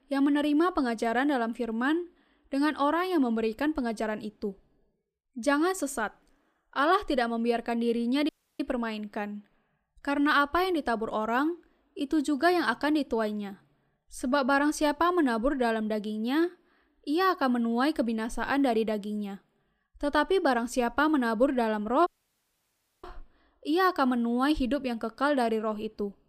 yang menerima pengajaran dalam firman dengan orang yang memberikan pengajaran itu, jangan sesat. Allah tidak membiarkan dirinya dipermainkan karena apa yang ditabur orang itu juga yang akan dituainya. Sebab barang siapa menabur dalam dagingnya, ia akan menuai kebinasaan dari dagingnya; tetapi barang siapa menabur dalam roh, ia akan menuai hidup yang kekal dari roh itu.